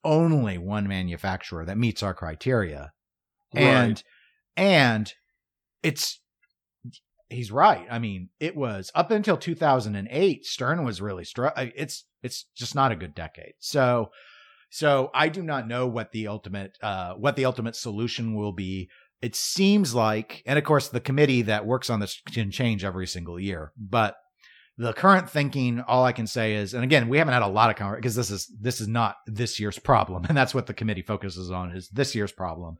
only one manufacturer that meets our criteria right. and and it's He's right. I mean, it was up until 2008, Stern was really struck. It's, it's just not a good decade. So, so I do not know what the ultimate, uh, what the ultimate solution will be. It seems like, and of course, the committee that works on this can change every single year, but the current thinking, all I can say is, and again, we haven't had a lot of conversations because this is, this is not this year's problem. And that's what the committee focuses on is this year's problem